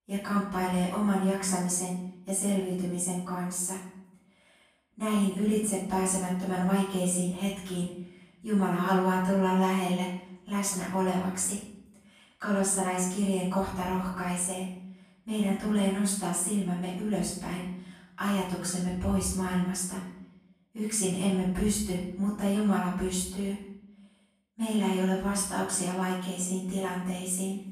ja kamppailee oman jaksamisen ja selviytymisen kanssa? Näihin ylitse pääsemättömän vaikeisiin hetkiin Jumala haluaa tulla lähelle, läsnä olevaksi. Kalossalaiskirjeen kohta rohkaisee. Meidän tulee nostaa silmämme ylöspäin, ajatuksemme pois maailmasta. Yksin emme pysty, mutta Jumala pystyy. Meillä ei ole vastauksia vaikeisiin tilanteisiin,